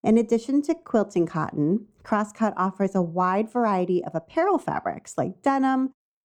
In addition to quilting cotton, Crosscut offers a wide variety of apparel fabrics like denim,